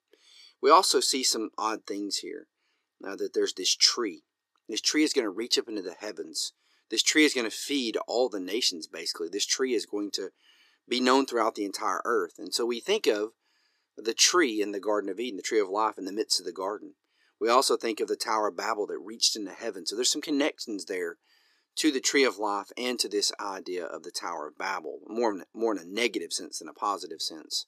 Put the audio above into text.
we also see some odd things here now that there's this tree this tree is going to reach up into the heavens this tree is going to feed all the nations basically this tree is going to be known throughout the entire earth and so we think of the tree in the garden of eden the tree of life in the midst of the garden we also think of the Tower of Babel that reached into heaven. So, there's some connections there to the Tree of Life and to this idea of the Tower of Babel, more in a, more in a negative sense than a positive sense.